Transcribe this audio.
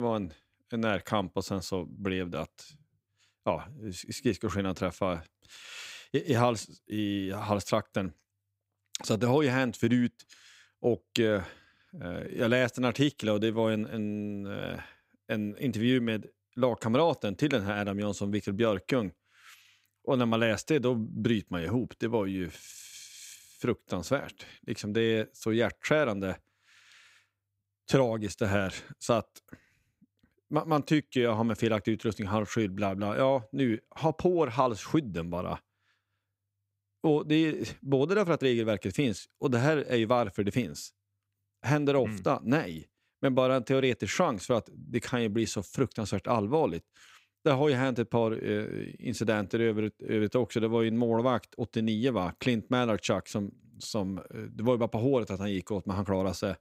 var en, en närkamp och sen så blev det att ja, skridskoskinnaren träffa i, i, hals, i halstrakten. Så det har ju hänt förut och eh, jag läste en artikel och det var en, en, en, en intervju med lagkamraten till den här Adam Jansson, Victor Björkung. Och när man läste det, då bryt man ihop. Det var ju f- fruktansvärt. liksom Det är så hjärtskärande tragiskt det här. så att Man, man tycker jag har med felaktig utrustning, halsskydd, bla bla. Ja, nu. Ha på halsskydden bara. Och det är både därför att regelverket finns och det här är ju varför det finns. Händer det ofta? Mm. Nej. Men bara en teoretisk chans, för att det kan ju bli så fruktansvärt allvarligt. Det har ju hänt ett par incidenter över, över det också. Det var ju en målvakt 89, va? Clint som, som det var ju bara på håret att han gick åt, men han klarade sig.